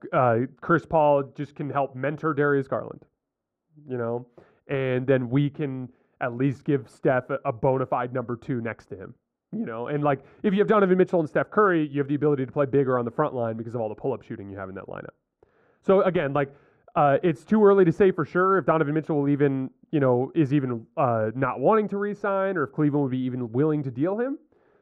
uh, Chris Paul just can help mentor Darius Garland. You know, and then we can at least give Steph a, a bona fide number two next to him." You know, and like if you have Donovan Mitchell and Steph Curry, you have the ability to play bigger on the front line because of all the pull up shooting you have in that lineup. So, again, like uh, it's too early to say for sure if Donovan Mitchell will even, you know, is even uh, not wanting to re sign or if Cleveland would be even willing to deal him.